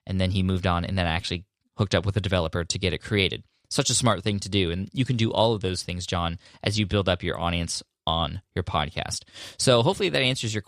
And then he moved on and then actually hooked up with a developer to get it created. Such a smart thing to do. And you can do all of those things, John, as you build up your audience on your podcast. So, hopefully, that answers your